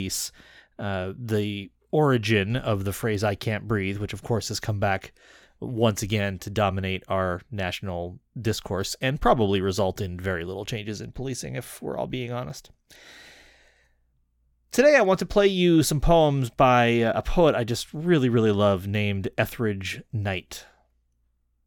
Uh, the origin of the phrase i can't breathe which of course has come back once again to dominate our national discourse and probably result in very little changes in policing if we're all being honest today i want to play you some poems by a poet i just really really love named etheridge knight